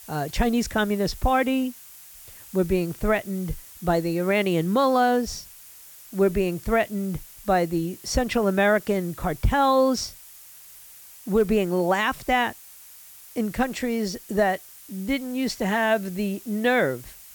Chinese Communist Party. We're being threatened by the Iranian mullahs. We're being threatened by the central american cartels we're being laughed at in countries that didn't used to have the nerve